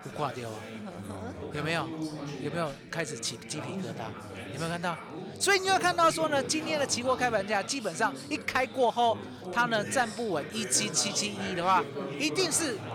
我挂掉哦，有没有？有没有开始起鸡皮疙瘩？有没有看到？所以你要看到说呢，今天的期货开盘价基本上一开过后，它呢站不稳，一七七七一的话，一定是。